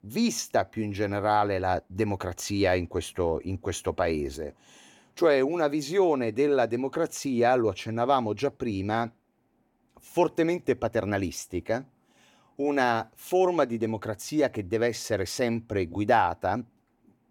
vista più in generale la democrazia in questo, in questo paese, cioè una visione della democrazia, lo accennavamo già prima, fortemente paternalistica, una forma di democrazia che deve essere sempre guidata,